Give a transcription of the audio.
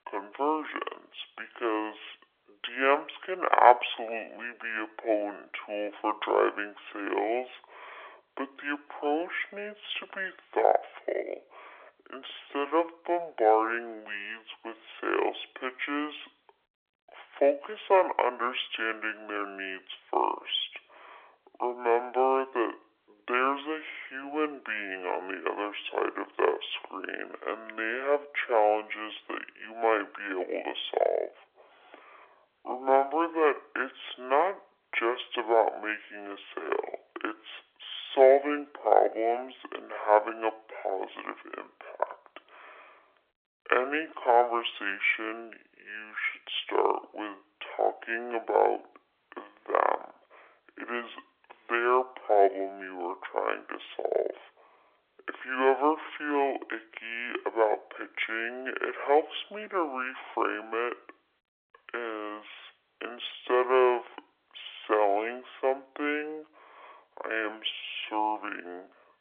conversions because DMs can absolutely be a potent tool for driving sales, but the approach needs to be thoughtful. Instead of bombarding leads with sales pitches, focus on understanding their needs first. Remember that there's a human being on the other side of that screen and they have challenges that you might be able to solve. Remember that it's not just about making a sale, it's solving problems and having a positive impact. Any conversation, you should start with talking about them. It is their problem you are trying to solve. If you ever feel icky about pitching, it helps me to reframe it as instead of selling something, I am serving.